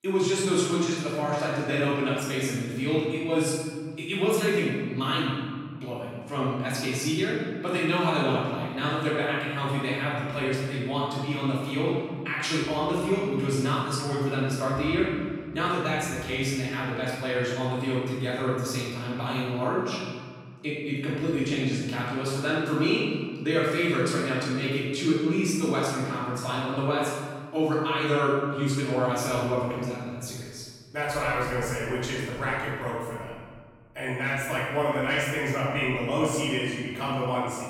it was just those switches to the far side to then open up space in midfield. It was it wasn't anything mind blowing from SKC here, but they know how they want to play. Now that they're back and healthy, they have the players that they want to be on the field actually on the field, which was not the story for them to start the year. Now that that's the case, and they have the best players on the field together at the same time, by and large. It, it completely changes the calculus for them. For me, they are favorites right now to make it to at least the Western Conference Final in the West over either Houston or RSL, whoever comes out of that series. That's what I was going to say, which is the bracket broke for them. And that's like one of the nice things about being the low seed is you become the one